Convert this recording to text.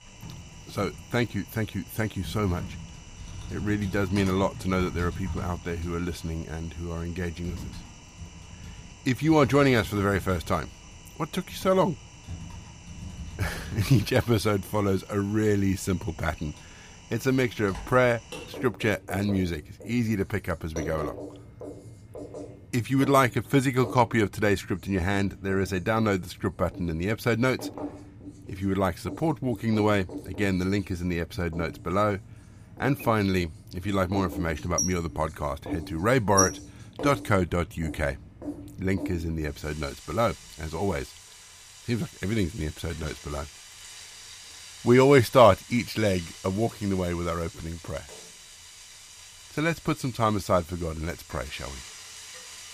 so thank you thank you thank you so much it really does mean a lot to know that there are people out there who are listening and who are engaging with us if you are joining us for the very first time what took you so long each episode follows a really simple pattern it's a mixture of prayer, scripture, and music. It's easy to pick up as we go along. If you would like a physical copy of today's script in your hand, there is a download the script button in the episode notes. If you would like support walking the way, again, the link is in the episode notes below. And finally, if you'd like more information about me or the podcast, head to rayborrett.co.uk. Link is in the episode notes below, as always. Seems like everything's in the episode notes below. We always start each leg of walking the way with our opening prayer. So let's put some time aside for God and let's pray, shall we?